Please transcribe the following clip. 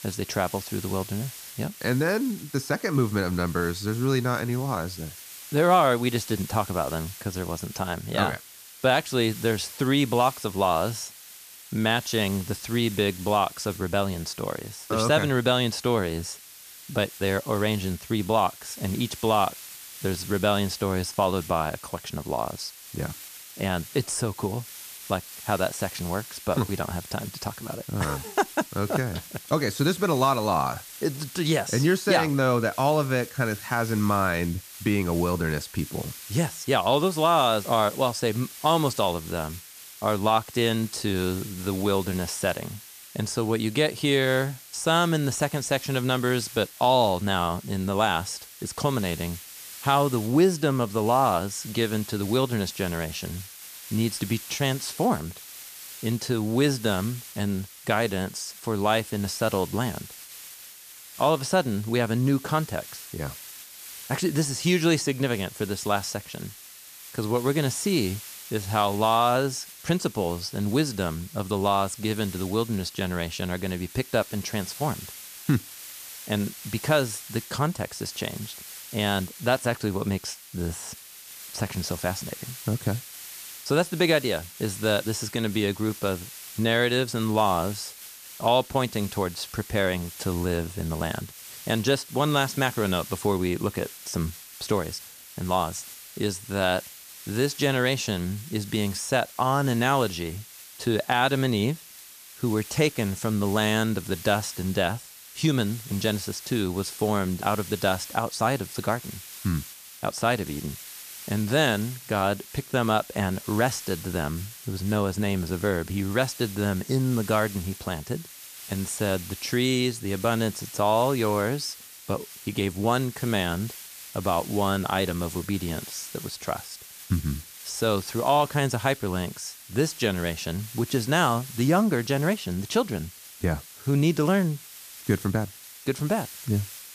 as they travel through the wilderness. Yep. And then the second movement of numbers, there's really not any laws there. There are, we just didn't talk about them because there wasn't time. Yeah. Okay. But actually there's 3 blocks of laws matching the 3 big blocks of rebellion stories. There's oh, okay. 7 rebellion stories, but they're arranged in 3 blocks and each block there's rebellion stories followed by a collection of laws. Yeah. And it's so cool. Like how that section works, but we don't have time to talk about it. oh, okay. Okay. So there's been a lot of law. It, yes. And you're saying, yeah. though, that all of it kind of has in mind being a wilderness people. Yes. Yeah. All those laws are, well, say almost all of them are locked into the wilderness setting. And so what you get here, some in the second section of Numbers, but all now in the last is culminating how the wisdom of the laws given to the wilderness generation. Needs to be transformed into wisdom and guidance for life in a settled land. All of a sudden, we have a new context. Yeah. Actually, this is hugely significant for this last section because what we're going to see is how laws, principles, and wisdom of the laws given to the wilderness generation are going to be picked up and transformed. Hmm. And because the context has changed. And that's actually what makes this section so fascinating. Okay. So that's the big idea is that this is going to be a group of narratives and laws all pointing towards preparing to live in the land. And just one last macro note before we look at some stories and laws is that this generation is being set on analogy to Adam and Eve, who were taken from the land of the dust and death. Human in Genesis 2 was formed out of the dust outside of the garden, hmm. outside of Eden. And then God picked them up and rested them. It was Noah's name as a verb. He rested them in the garden he planted, and said, "The trees, the abundance—it's all yours." But he gave one command about one item of obedience that was trust. Mm-hmm. So through all kinds of hyperlinks, this generation, which is now the younger generation, the children, yeah, who need to learn good from bad, good from bad, yeah.